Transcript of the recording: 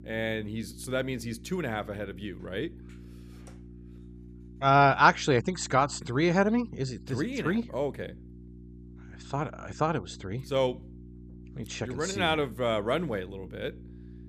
and he's so that means he's two and a half ahead of you, right? Uh actually, I think Scott's three ahead of me. Is it is three? It three? Oh, okay. I thought I thought it was three. So let me check. You're running see. out of uh, runway a little bit.